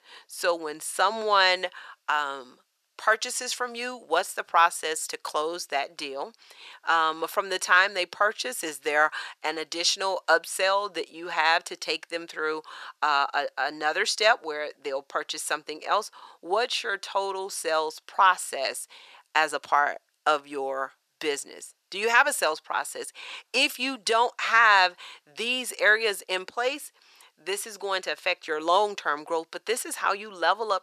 So when someone, um, Purchases from you, what's the process to close that deal? Um, from the time they purchase, is there an additional upsell that you have to take them through uh, a, another step where they'll purchase something else? What's your total sales process as a part of your business? Do you have a sales process? If you don't have these areas in place, this is going to affect your long-term growth, but this is how you level